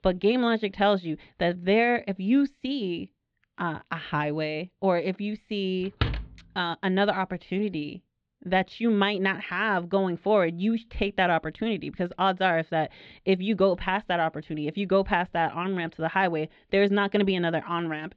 but game logic tells you that there if you see uh, a highway or if you see uh, another opportunity that you might not have going forward you take that opportunity because odds are if that if you go past that opportunity if you go past that on-ramp to the highway there's not going to be another on-ramp